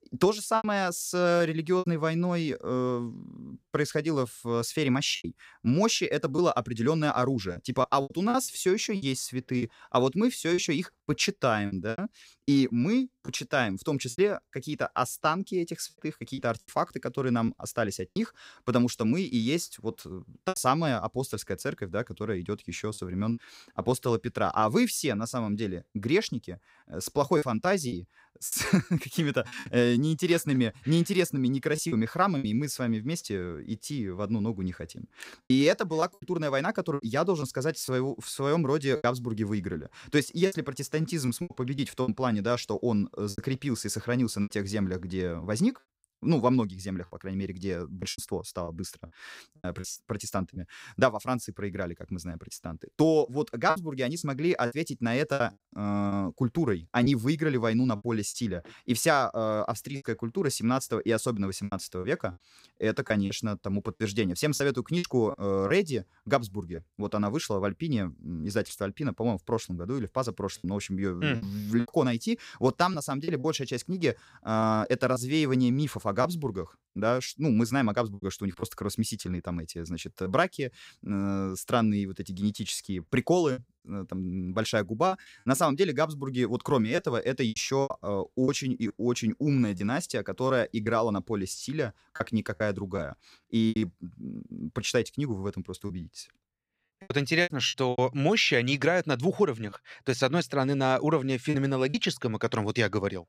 То же самое с религиозной войной э, происходило в сфере мощей. Мощи это было определенное оружие. Типа, а вот у нас все еще есть святые, а вот мы все еще их почитаем, да, и мы почитаем в том числе какие-то останки этих святых, какие-то артефакты, которые нам остались от них, потому что мы и есть вот та самая апостольская церковь, да, которая идет еще со времен апостола Петра. А вы все на самом деле грешники с плохой фантазией, с какими-то неинтересными, неинтересными, некрасивыми храмами, и мы с вами вместе идти в одну ногу не хотим. И это была культурная война, которую я должен сказать, в своем роде Габсбурге выиграли. То есть, если протестанты смог победить в том плане, да что он закрепился и сохранился на тех землях, где возник ну во многих землях, по крайней мере, где большинство стало быстро э, протестантами, да, во Франции проиграли, как мы знаем, протестанты, то вот Габсбурге они смогли ответить на это культурой. Они выиграли войну на поле стиля. И вся э, австрийская культура 17-го и особенно 18 века это, конечно, тому подтверждение. Всем советую книжку э, Реди Габсбурге. Вот она вышла в Альпине, издательство Альпина, по-моему, в прошлом году или в паза прошлом, но, в общем, ее mm-hmm. легко найти. Вот там, на самом деле, большая часть книги э, это развеивание мифов о Габсбургах. Да, ш, ну, мы знаем о Габсбургах, что у них просто кровосмесительные там эти, значит, браки, э, странные вот эти генетические приколы там, большая губа. На самом деле Габсбурги, вот кроме этого, это еще э, очень и очень умная династия, которая играла на поле стиля, как никакая другая. И э, почитайте книгу, вы в этом просто убедитесь. И вот интересно, что мощи, они играют на двух уровнях. То есть, с одной стороны, на уровне феноменологическом, о котором вот я говорил,